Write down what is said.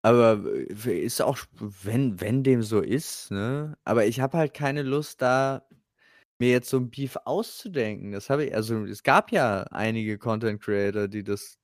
Aber ist auch, wenn, wenn dem so ist, ne? Aber ich habe halt keine Lust, da mir jetzt so ein Beef auszudenken. Das habe ich, also es gab ja einige Content Creator, die das,